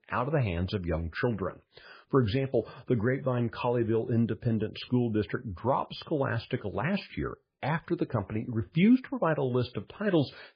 out of the hands of young children. For example, the Grapevine Colleyville Independent School District dropped Scholastic last year. After the company refused to provide a list of titles